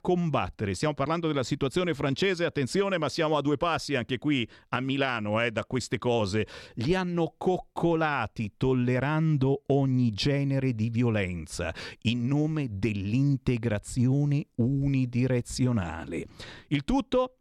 combattere. Stiamo parlando della situazione francese, attenzione, ma siamo a due passi anche qui a Milano eh, da queste cose. Li hanno coccolati tollerando ogni genere di violenza in nome dell'integrazione unidirezionale. Il tutto